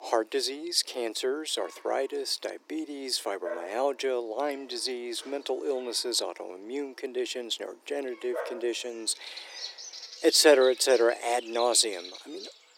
Heart disease, cancers, arthritis, diabetes, fibromyalgia, Lyme disease, mental illnesses, autoimmune conditions, neurodegenerative conditions, etc. Cetera, etc. Cetera, ad nauseum. I mean